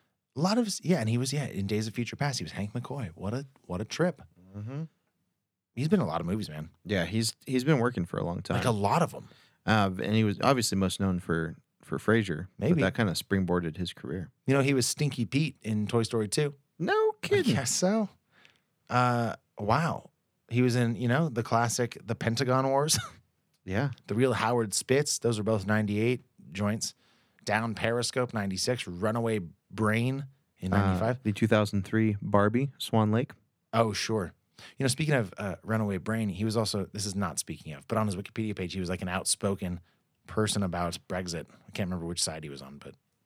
A lot of yeah, and he was yeah in Days of Future Past. He was Hank McCoy. What a what a trip! Mm-hmm. He's been in a lot of movies, man. Yeah, he's he's been working for a long time. Like a lot of them. Uh, and he was obviously most known for for Frasier, maybe but that kind of springboarded his career. You know, he was Stinky Pete in Toy Story Two. No kidding. Yes, so uh, wow, he was in you know the classic The Pentagon Wars. yeah, the real Howard Spitz. Those are both '98 joints. Down Periscope 96, Runaway Brain in 95. Uh, the 2003 Barbie Swan Lake. Oh, sure. You know, speaking of uh, Runaway Brain, he was also, this is not speaking of, but on his Wikipedia page, he was like an outspoken person about Brexit. I can't remember which side he was on, but